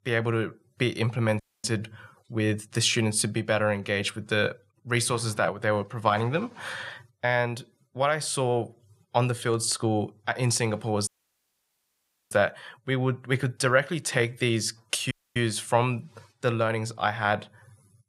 be able to be implemented with the students to be better engaged with the resources that they were providing them. And what I saw on the field school in Singapore was that we would we could directly take these cues from the learnings I had